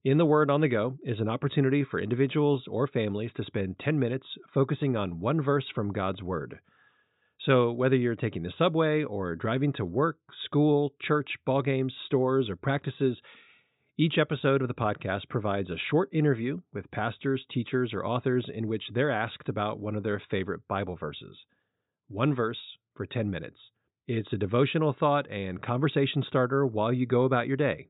In the Word on the Go is an opportunity for individuals or families to spend 10 minutes focusing on one verse from God's word. So whether you're taking the subway or driving to work, school, church, ball games, stores, or practices, each episode of the podcast provides a short interview with pastors, teachers, or authors in which they're asked about one of their favorite Bible verses. One verse for 10 minutes. It's a devotional thought and conversation starter while you go about your day.